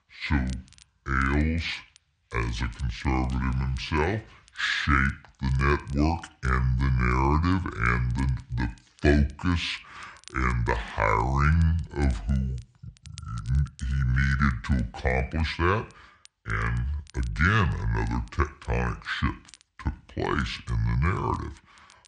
So Ailes, as a conservative himself, shaped the network and the narrative and the, the focus and the hiring of who he needed to accomplish that. And again, another tectonic shift took place in the narrative